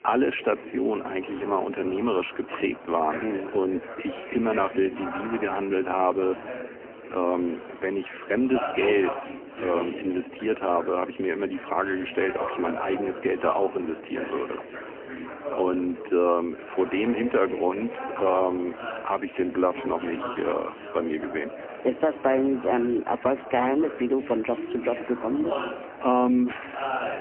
alle Stationen eigentlich immer unternehmerisch geprägt waren hm. und ich immer nach der Devise gehandelt habe, ähm, wenn ich fremdes Geld ähm, investiert habe, habe ich mir immer die Frage gestellt, ob ich mein eigenes Geld da auch investieren würde. Und ähm, vor dem Hintergrund ähm, habe ich den Bluff noch nicht äh, bei mir gesehen. Ist das dein ähm, Erfolgsgeheimnis, wie du von Job zu Job gekommen bist? Ähm... Um.